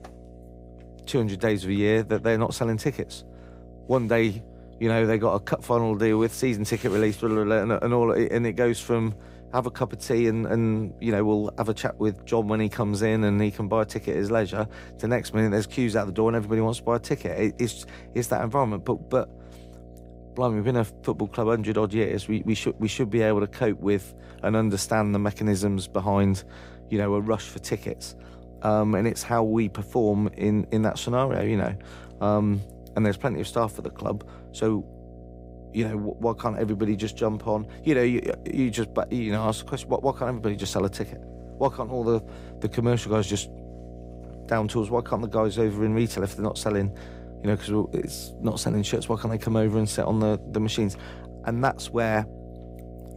Two hundred days of a year that they're not selling tickets. One day, you know, they got a cut final deal with season ticket release, blah, blah, blah, and all, and it goes from have a cup of tea and, and you know we'll have a chat with John when he comes in, and he can buy a ticket at his leisure. To next minute, there's queues out the door, and everybody wants to buy a ticket. It's it's that environment, but but. Blimey, we've been a football club hundred odd years. We we should we should be able to cope with and understand the mechanisms behind, you know, a rush for tickets, um, and it's how we perform in, in that scenario, you know. Um, and there's plenty of staff for the club, so you know, wh- why can't everybody just jump on? You know, you you just you know ask the question: What why can't everybody just sell a ticket? Why can't all the the commercial guys just down tools? Why can't the guys over in retail if they're not selling? You know, because it's not selling shirts. Why can't they come over and sit on the, the machines? And that's where